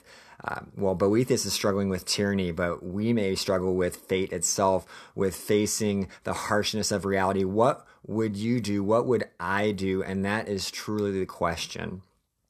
Uh, well, Boethius is struggling with tyranny, but we may struggle with fate itself, with facing the harshness of reality. What would you do? What would I do? And that is truly the question.